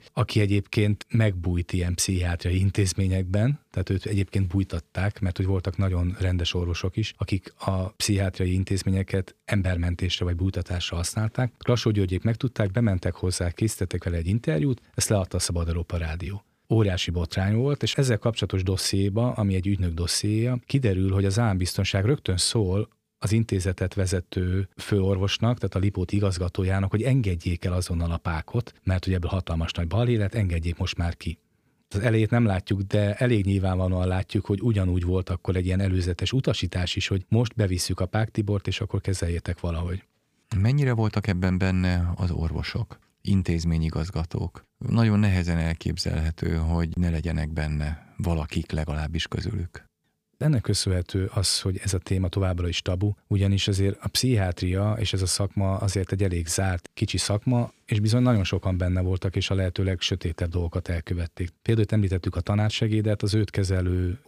aki egyébként megbújt ilyen pszichiátriai intézményekben, tehát őt egyébként bújtatták, mert hogy voltak nagyon rendes orvosok is, akik a pszichiátriai intézményeket embermentésre vagy bújtatásra használták. Krassó Györgyék megtudták, bementek hozzá, készítettek vele egy interjút, ezt leadta a Szabad a Rádió. Óriási botrány volt, és ezzel kapcsolatos dosszéba, ami egy ügynök dossziéja kiderül, hogy az állambiztonság rögtön szól az intézetet vezető főorvosnak, tehát a Lipót igazgatójának, hogy engedjék el azonnal a pákot, mert ugye ebből hatalmas nagy bal élet, engedjék most már ki. Az elét nem látjuk, de elég nyilvánvalóan látjuk, hogy ugyanúgy volt akkor egy ilyen előzetes utasítás is, hogy most bevisszük a Pák és akkor kezeljétek valahogy. Mennyire voltak ebben benne az orvosok, intézményigazgatók? Nagyon nehezen elképzelhető, hogy ne legyenek benne valakik legalábbis közülük. Ennek köszönhető az, hogy ez a téma továbbra is tabu, ugyanis azért a pszichiátria és ez a szakma azért egy elég zárt, kicsi szakma, és bizony nagyon sokan benne voltak, és a lehetőleg sötétebb dolgokat elkövették. Például, hogy említettük a tanácssegédet, az őt kezelő